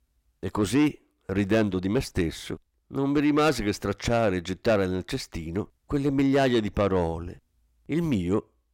E così, ridendo di me stesso, non mi rimase che stracciare e gettare nel cestino quelle migliaia di parole, il mio